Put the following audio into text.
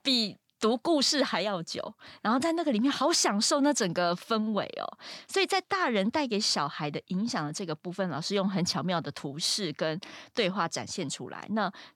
比读故事还要久。然后，在那个里面，好享受那整个氛围哦。所以在大人带给小孩的影响的这个部分，老师用很巧妙的图示跟对话展现出来。那